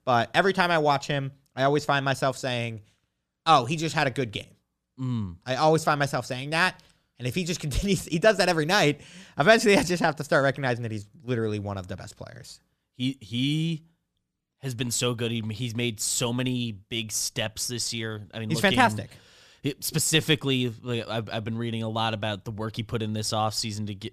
but every time I watch him, I always find myself saying, "Oh, he just had a good game." Mm. I always find myself saying that, and if he just continues, he does that every night. Eventually, I just have to start recognizing that he's literally one of the best players. He he has been so good. He he's made so many big steps this year. I mean, he's looking, fantastic. He, specifically, like, I've I've been reading a lot about the work he put in this off season to